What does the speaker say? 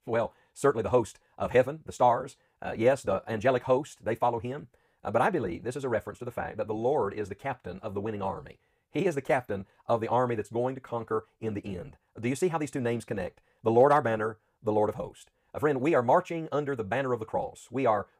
Well, certainly the host of heaven, the stars. Uh, yes, the angelic host, they follow Him. Uh, but I believe this is a reference to the fact that the Lord is the captain of the winning army. He is the captain of the army that's going to conquer in the end. Do you see how these two names connect? The Lord our banner, the Lord of hosts. Friend, we are marching under the banner of the cross. We are